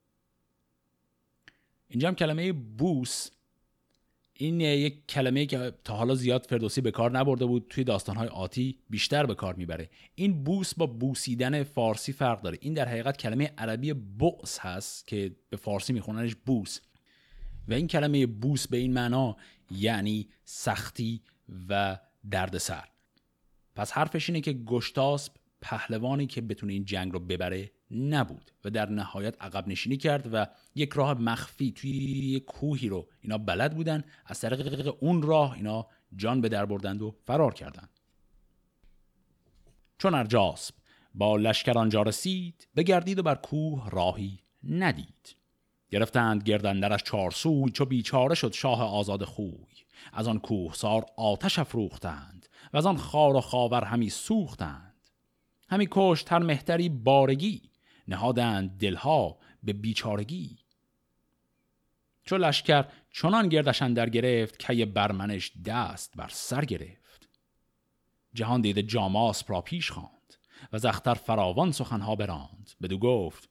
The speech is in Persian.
کلمه بوس این یک کلمه که تا حالا زیاد فردوسی به کار نبرده بود توی داستانهای آتی بیشتر به کار میبره این بوس با بوسیدن فارسی فرق داره این در حقیقت کلمه عربی بوس هست که به فارسی میخوننش بوس و این کلمه بوس به این معنا یعنی سختی و دردسر پس حرفش اینه که گشتاسب پهلوانی که بتونه این جنگ رو ببره نبود و در نهایت عقب نشینی کرد و یک راه مخفی توی کوهی رو اینا بلد بودن از طریق اون راه اینا جان به در بردند و فرار کردند چون ارجاسب با لشکران آنجا رسید بگردید و بر کوه راهی ندید گرفتند گردن درش سوی چو بیچاره شد شاه آزاد خوی از آن کوه سار آتش افروختند و از آن خار و خاور همی سوختند همی کشت هر مهتری بارگی نهادند دلها به بیچارگی چو لشکر چنان گردشان در گرفت که یه برمنش دست بر سر گرفت جهان دیده جاماس پرا پیش خواند و زختر فراوان سخنها براند بدو گفت